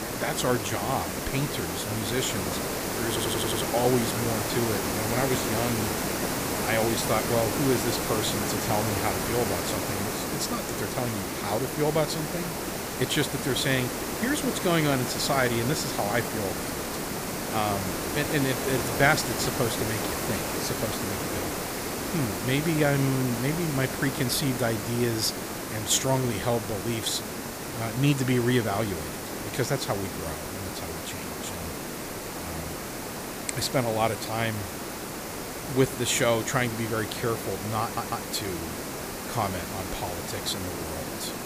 that's our job painters musicians there's always more to it and when i was young i always thought well who is this person to tell me how to feel about something and it's it's not that they're telling you how to feel about something it's just that they're saying here's what's going on in society and this is how i feel about it um and, and it, it's right. best it's supposed to make you think it's supposed to make you go hmm maybe i'm maybe my preconceived ideas and strongly held beliefs uh, need to be reevaluated because that's how we grow and that's how we change and um i spent a lot of time with the show trying to be very careful not to comment on politics in the world